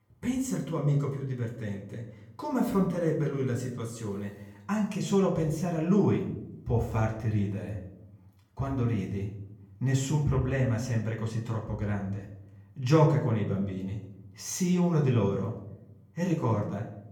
pensa al tuo amico più divertente. Come affronterebbe lui la situazione? Anche solo pensare a lui può farti ridere. Quando ridi, nessun problema sembra così troppo grande. Gioca con i bambini. Sii sì uno di loro. E ricorda,